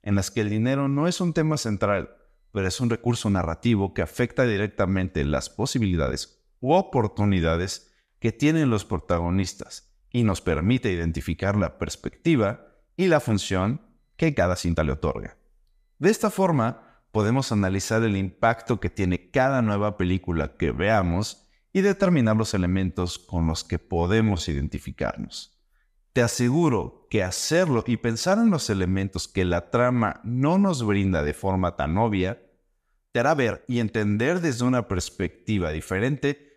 en las que el dinero no es un tema central, pero es un recurso narrativo que afecta directamente las posibilidades u oportunidades que tienen los protagonistas y nos permite identificar la perspectiva y la función que cada cinta le otorga. De esta forma, Podemos analizar el impacto que tiene cada nueva película que veamos y determinar los elementos con los que podemos identificarnos. Te aseguro que hacerlo y pensar en los elementos que la trama no nos brinda de forma tan obvia, te hará ver y entender desde una perspectiva diferente